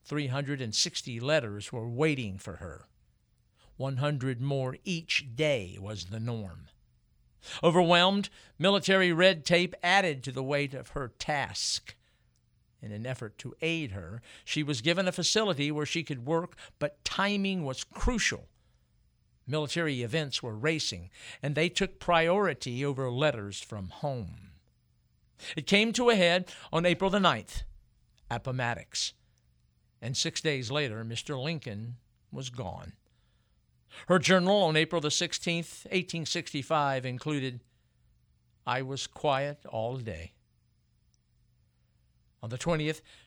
360 letters were waiting for her, 100 more each day was the norm. Overwhelmed, military red tape added to the weight of her task. In an effort to aid her, she was given a facility where she could work, but timing was crucial. Military events were racing, and they took priority over letters from home. It came to a head on April the 9th, Appomattox, and six days later, Mr. Lincoln was gone her journal on april sixteenth eighteen sixty five included i was quiet all day on the twentieth